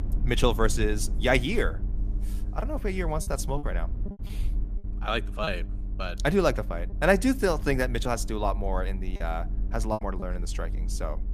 Mitchell versus Yair. I don't know if Yair wants that smoke right now. I like the fight, but... I do like the fight. And I do feel, think that Mitchell has to do a lot more in the... Uh, has a lot more to learn in the striking, so...